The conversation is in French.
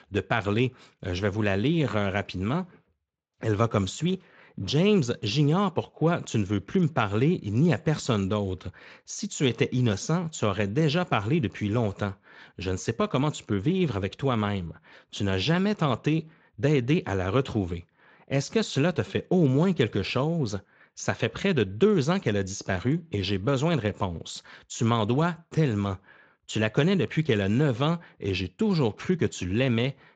de parler. Euh, je vais vous la lire euh, rapidement. Elle va comme suit. James, j'ignore pourquoi tu ne veux plus me parler et ni à personne d'autre. Si tu étais innocent, tu aurais déjà parlé depuis longtemps. Je ne sais pas comment tu peux vivre avec toi-même. Tu n'as jamais tenté d'aider à la retrouver. Est-ce que cela te fait au moins quelque chose? Ça fait près de deux ans qu'elle a disparu, et j'ai besoin de réponses. Tu m'en dois tellement. Tu la connais depuis qu'elle a neuf ans, et j'ai toujours cru que tu l'aimais,